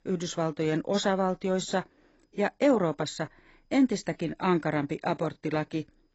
Yhdysvaltojen osavaltioissa. Ja Euroopassa entistäkin ankarampi aborttilaki